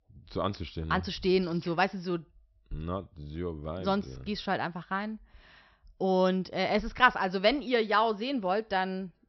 So anzustehen. Ne? Anzustehen und so, weißt du, so... Not your vibe. Sonst ja. gehst du halt einfach rein. Und äh, es ist krass. Also wenn ihr Yao sehen wollt, dann...